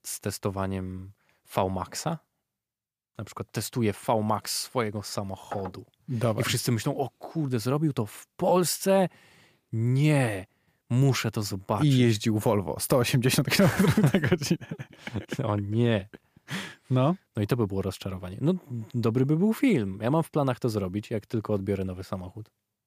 testowaniem V-Maxa? Na przykład testuję v swojego samochodu. Dobra. I wszyscy myślą, o kurde, zrobił to w Polsce? Nie! Muszę to zobaczyć. I jeździł Volvo. 180 km na godzinę. o no, nie! No, no i to by było rozczarowanie. No dobry by był film. Ja mam w planach to zrobić, jak tylko odbiorę nowy samochód.